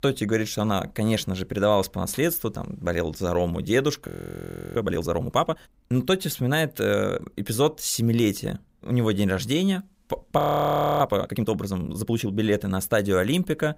Тотти говорит, что она, конечно же, передавалась по наследству, там болел за Рому дедушка, болел за Рому папа. Но Тотти вспоминает э, эпизод семилетия. У него день рождения, п- папа каким-то образом заполучил билеты на стадио Олимпика,